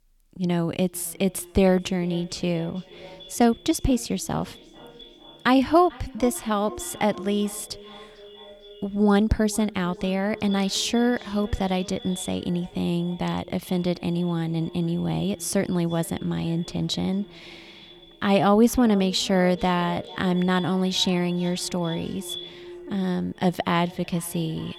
you know it's it's their journey too. So just pace yourself. I hope this helps at least one person out there, and I sure hope that I didn't say anything that offended anyone in any way. It certainly wasn't my intention. I always want to make sure that I'm not only sharing your stories. Um, of advocacy